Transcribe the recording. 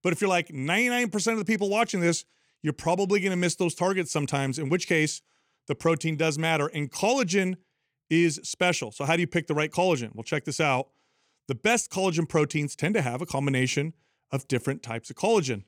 But if you're like 99% of the people watching this, you're probably going to miss those targets sometimes. In which case, the protein does matter, and collagen is special. So, how do you pick the right collagen? Well, check this out: the best collagen proteins tend to have a combination. Of different types of collagen.